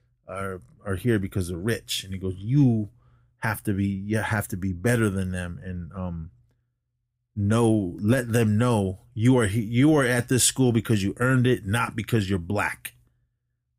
are are here because they're rich, and he goes, you have to be you have to be better than them, and um, no, let them know you are you are at this school because you earned it, not because you're black.